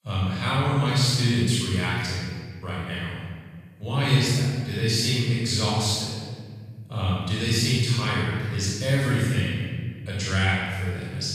Um, how are my students reacting right now? Why is that? Do they seem exhausted? Um, do they seem tired? Is everything a drag for them? Is